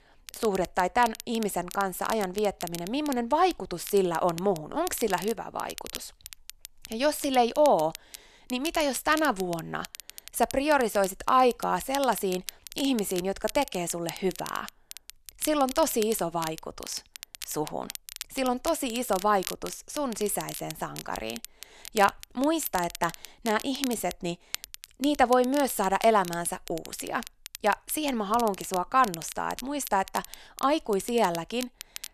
tai tämän ihmisen kanssa ajan viettäminen, millainen vaikutus sillä on muuhun. Onko sillä hyvä vaikutus? Ja jos sillä ei ole, niin mitä jos tänä vuonna sä priorisoisit aikaa sellaisiin ihmisiin, jotka tekee sulle hyvää? Silloin on tosi iso vaikutus suhun. Silloin on tosi iso vaikutus sun sisäiseen sankariin. Ja muista, että nämä ihmiset, niin, niitä voi myös saada elämäänsä uusia. Ja siihen mä haluankin sua kannustaa, että muista, että aikui sielläkin.